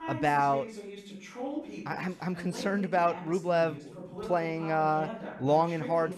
about I am concerned about Rublev playing uh, long and hard